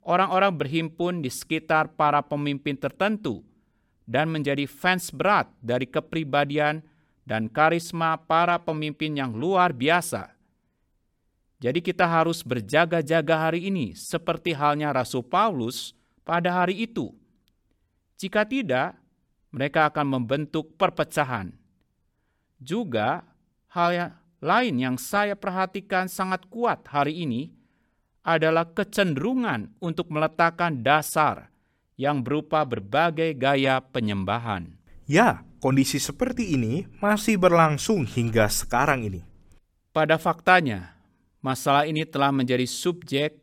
Orang-orang berhimpun di sekitar para pemimpin tertentu dan menjadi fans berat dari kepribadian dan karisma para pemimpin yang luar biasa. Jadi kita harus berjaga-jaga hari ini seperti halnya rasul Paulus pada hari itu. Jika tidak, mereka akan membentuk perpecahan. Juga hal yang lain yang saya perhatikan sangat kuat hari ini adalah kecenderungan untuk meletakkan dasar yang berupa berbagai gaya penyembahan. Ya, yeah. Kondisi seperti ini masih berlangsung hingga sekarang ini. Pada faktanya, masalah ini telah menjadi subjek